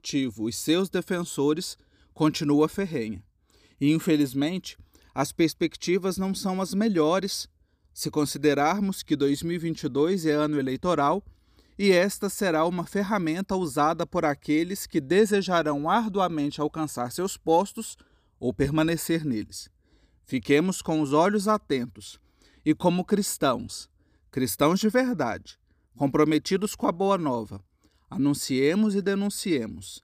e seus defensores, continua ferrenha. E, infelizmente, as perspectivas não são as melhores se considerarmos que 2022 é ano eleitoral. E esta será uma ferramenta usada por aqueles que desejarão arduamente alcançar seus postos ou permanecer neles. Fiquemos com os olhos atentos e, como cristãos, cristãos de verdade, comprometidos com a boa nova, anunciemos e denunciemos,